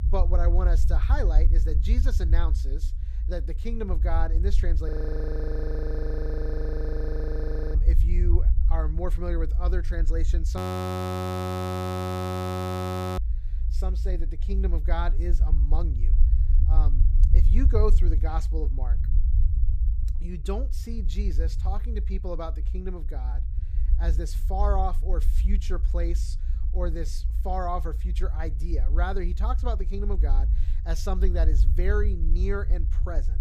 But what I want us to highlight is that Jesus announces that the kingdom of God, in this translation, Um, if you are more familiar with other translations, some some say that the kingdom of God is among you. Um, if you go through the Gospel of Mark, you don't see Jesus talking to people about the kingdom of God. As this far off or future place, or this far off or future idea. Rather, he talks about the kingdom of God as something that is very near and